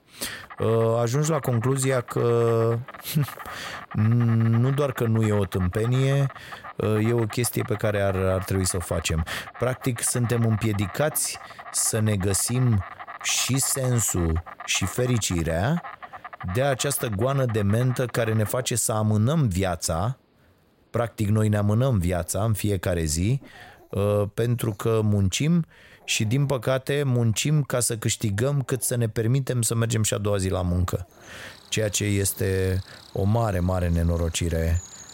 ajungi la concluzia că nu doar că nu e o tâmpenie, e o chestie pe care ar, ar trebui să o facem. Practic, suntem împiedicați să ne găsim și sensul și fericirea de această goană de mentă care ne face să amânăm viața, practic noi ne amânăm viața în fiecare zi, pentru că muncim și, din păcate, muncim ca să câștigăm cât să ne permitem să mergem și a doua zi la muncă, ceea ce este o mare, mare nenorocire